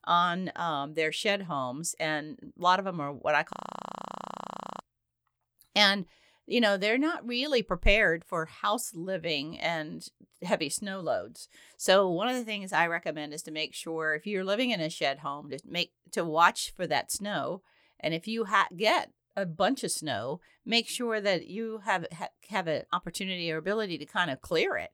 on um, their shed homes and a lot of them are what i call and you know they're not really prepared for house living and heavy snow loads so one of the things i recommend is to make sure if you're living in a shed home just make to watch for that snow and if you ha- get a bunch of snow. Make sure that you have ha, have an opportunity or ability to kind of clear it.